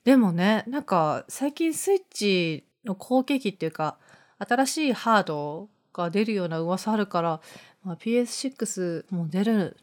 でもね、なんか最近スイッチの後継機っていうか、新しいハードが出るような噂あるから、PS6 も出る